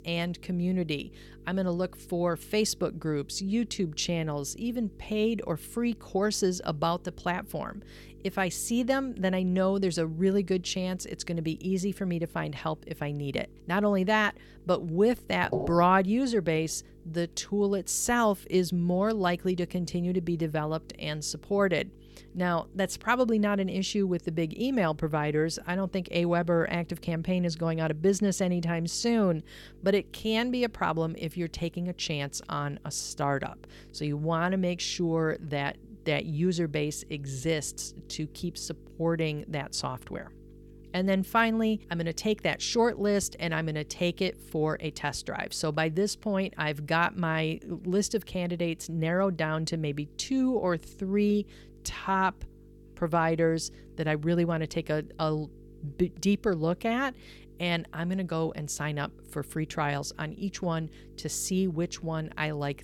and community. I'm going to look for Facebook groups, YouTube channels, even paid or free courses about the platform. If I see them, then I know there's a really good chance it's going to be easy for me to find help if I need it. Not only that, but with that broad user base, the tool itself is more likely to continue to be developed and supported. Now, that's probably not an issue with the big email providers. I don't think AWeber or ActiveCampaign is going out of business anytime soon, but it can be a problem if you're taking a chance on a startup. So you want to make sure that that user base exists to keep supporting that software. And then finally, I'm going to take that short list and I'm going to take it for a test drive. So by this point, I've got my list of candidates narrowed down to maybe 2 or 3 Top providers that I really want to take a, a b- deeper look at. And I'm going to go and sign up for free trials on each one to see which one I like